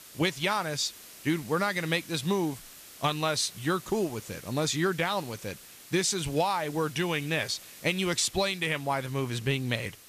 with Giannis. Dude, we're not going to make this move unless you're cool with it, unless you're down with it. This is why we're doing this. And you explain to him why the move is being made.